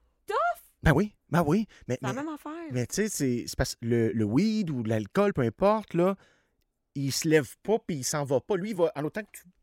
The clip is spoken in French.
tough! Ben oui, ben oui, mais. Ça mais mais, mais tu sais, c'est, c'est parce que le, le weed ou l'alcool, peu importe, là, il se lève pas puis il s'en va pas. Lui, il va. En autant que tu